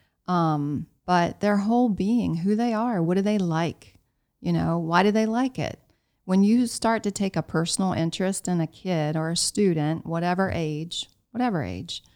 um, but their whole being, who they are, what do they like, you know? Why do they like it? When you start to take a personal interest in a kid or a student, whatever age, whatever age,